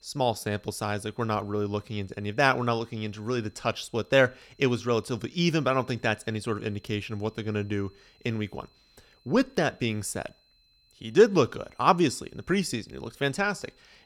Small sample size. Like, we're not really looking into any of that. We're not looking into really the touch split there. It was relatively even, but I don't think that's any sort of indication of what they're going to do in week one. With that being said, he did look good, obviously, in the preseason. He looked fantastic.